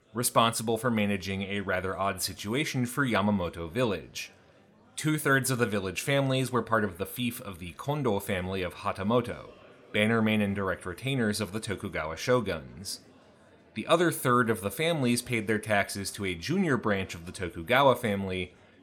responsible for managing a rather odd situation for Yamamoto village. Two thirds of the village families were part of the fief of the Kondo family of Hatamoto, bannermen and direct retainers of the Tokugawa shoguns. The other third of the families paid their taxes to a junior branch of the Tokugawa family,